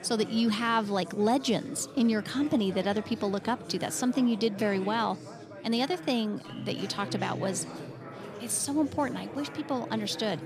so that you have like legends in your company that other people look up to that's something you did very well and the other thing that you talked about was it's so important. I wish people understood.